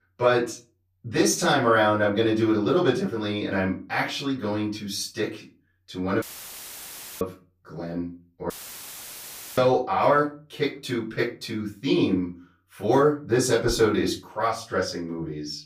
But this time around, I'm going to do it a little bit differently, and I'm actually going to stick to one of of Glenn or so our kick two pick two theme. For this episode is cross-dressing movies.